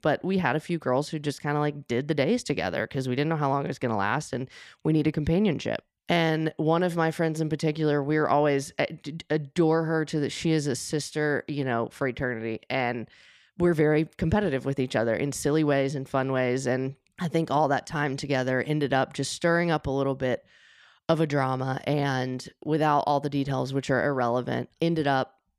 but we had a few girls who just kind of like did the days together because we didn't know how long it was going to last and we need a companionship and one of my friends in particular we we're always ad- adore her to that she is a sister you know for eternity and we're very competitive with each other in silly ways and fun ways and I think all that time together ended up just stirring up a little bit of a drama and without all the details, which are irrelevant, ended up